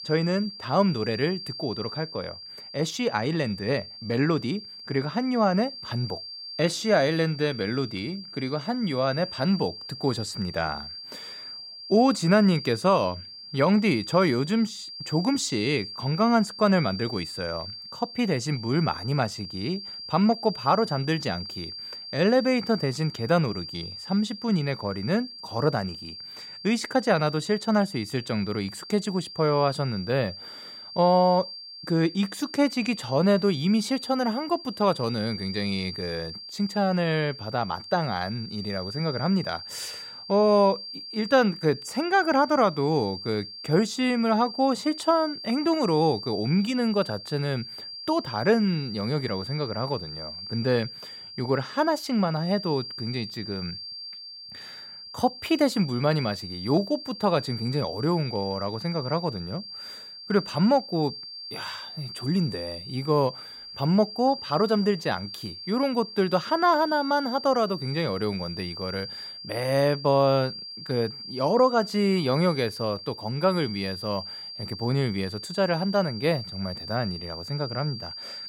저희는 다음 노래를 듣고 오도록 할 거예요. 애쉬 아일랜드의 멜로디, 그리고 한요한의 반복. 애쉬 아일랜드의 멜로디, 그리고 한요한의 반복 듣고 오셨습니다. 오진아님께서 영디 저 요즘 조금씩 건강한 습관을 만들고 있어요. 커피 대신 물 많이 마시기, 밥 먹고 바로 잠들지 않기, 엘리베이터 대신 계단 오르기, 30분 이내 거리는 걸어 다니기. 의식하지 않아도 실천할 수 있을 정도로 익숙해지고 싶어요 하셨는데 어그 익숙해지기 전에도 이미 실천을 한것부터 저는 굉장히 그 칭찬을 받아 마땅한 일이라고 생각을 합니다. 어~ 일단 그 생각을 하더라도 그 결심을 하고 실천 행동으로 그 옮기는 것 자체는 또 다른 영역이라고 생각을 하거든요 근데 요걸 하나씩만 해도 굉장히 지금 커피 대신 물 많이 마시기 요것부터가 지금 굉장히 어려운 거라고 생각을 하거든요 그리고 밥 먹고 야 졸린데 이거 밥 먹고 바로 잠들지 않기 이런 것들도 하나하나만 하더라도 굉장히 어려운 건데 이거를 매번 그 여러 가지 영역에서 또 건강을 위해서 이렇게 본인을 위해서 투자를 한다는 게 정말 대단한 일이라고 생각을 합니다.